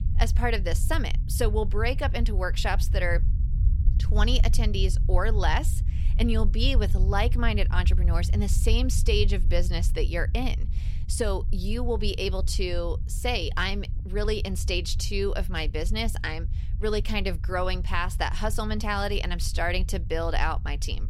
as part of this summit. So we'll break up into workshops that are. 20 attendees or less, and you'll be with like minded entrepreneurs in the same stage of business that you're in. So you will be able to say, I'm really in stage two of my business. I'm really kind of growing past that hustle mentality and I'm starting to build out my team,